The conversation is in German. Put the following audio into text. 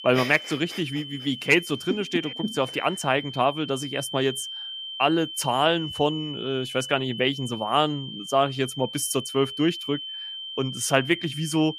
Weil man merkt so richtig, wie, wie, wie Kate so drinnen steht und guckt sie auf die Anzeigentafel, dass ich erstmal jetzt alle Zahlen von, äh, ich weiß gar nicht, in welchen so waren, sage ich jetzt mal, bis zur 12 durchdrücke. Und es ist halt wirklich wie so: